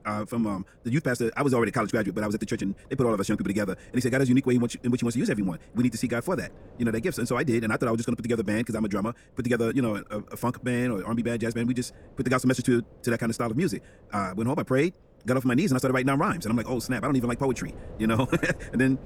uh from um the youth pastor. I was already a college graduate, but I was at the church and they put all of us young people together and he said God has a unique way he wants you, in which he wants to use everyone. We need to see God for that. You know that gifts, and so I did, and I thought I was just going to put together a band because I'm a drummer. Put together, you know, a, a funk band or an R&B band, jazz band. We just put the gospel message to to that kind of style of music. I went home, I prayed, got off my knees, and I started writing down rhymes. And I'm like, oh snap, I don't even like poetry, you know. and then